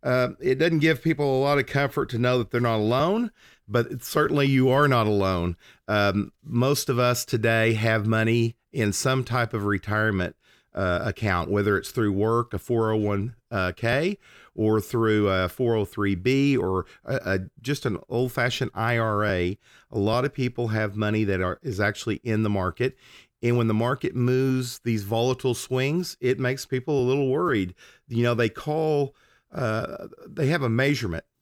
Uh, it doesn't give people a lot of comfort to know that they're not alone, but certainly you are not alone. Um, most of us today have money in some type of retirement uh, account, whether it's through work, a 401k, uh, or through a 403b, or a, a just an old fashioned IRA. A lot of people have money that are, is actually in the market. And when the market moves these volatile swings, it makes people a little worried. You know, they call. Uh they have a measurement